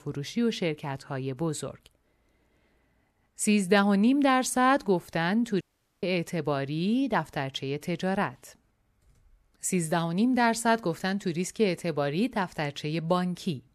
و شرکت های بزرگ. سیزده و نیم درصد گفتن تو ریسک اعتباری دفترچه تجارت. سیزده و نیم درصد گفتن تو ریسک اعتباری دفترچه بانکی.